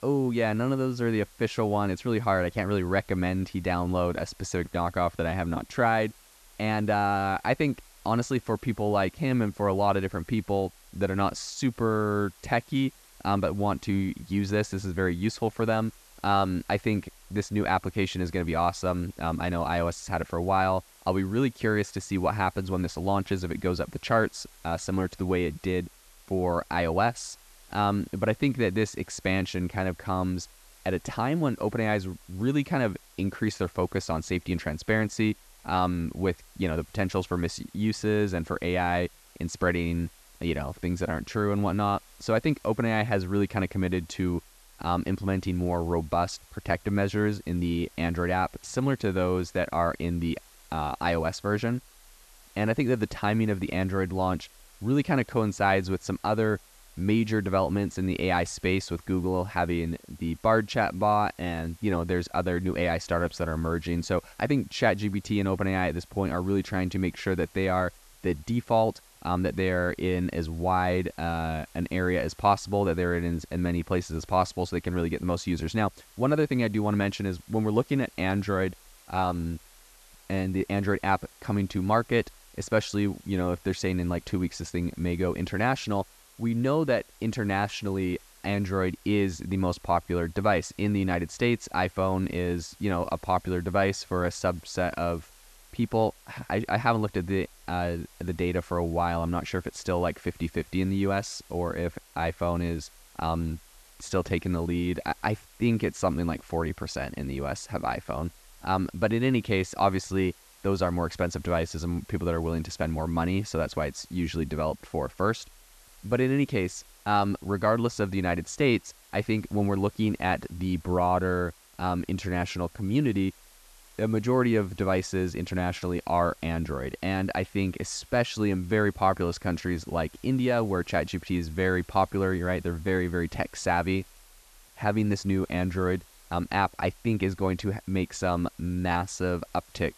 oh yeah none of those are the official one it's really hard i can't really recommend he download a specific knockoff that i have not tried and uh, i think honestly for people like him and for a lot of different people that are not super techy um, but want to use this this is very useful for them um, I think this new application is going to be awesome. Um, I know iOS has had it for a while. I'll be really curious to see what happens when this launches. If it goes up the charts, uh, similar to the way it did for iOS. Um, but I think that this expansion kind of comes at a time when OpenAI has really kind of increased their focus on safety and transparency, um, with you know the potentials for misuses and for AI in spreading you know things that aren't true and whatnot. So I think open AI has really kind of committed to. Um, implementing more robust protective measures in the Android app, similar to those that are in the uh, iOS version, and I think that the timing of the Android launch really kind of coincides with some other major developments in the AI space. With Google having the Bard Chat bot and you know, there's other new AI startups that are emerging. So I think ChatGPT and OpenAI at this point are really trying to make sure that they are the default. Um, that they're in as wide uh, an area as possible that they're in as in many places as possible so they can really get the most users now one other thing I do want to mention is when we're looking at Android um, and the Android app coming to market especially you know if they're saying in like two weeks this thing may go international we know that internationally Android is the most popular device in the United States iPhone is you know a popular device for a subset of People, I, I haven't looked at the, uh, the data for a while. I'm not sure if it's still like 50 50 in the US or if iPhone is um, still taking the lead. I, I think it's something like 40% in the US have iPhone. Um, but in any case, obviously, those are more expensive devices and people that are willing to spend more money. So that's why it's usually developed for first. But in any case, um, regardless of the United States, I think when we're looking at the broader um, international community, the majority of devices internationally are Android. And I think, especially in very populous countries like India, where ChatGPT is very popular, you're right, they're very, very tech savvy. Having this new Android um, app, I think, is going to make some massive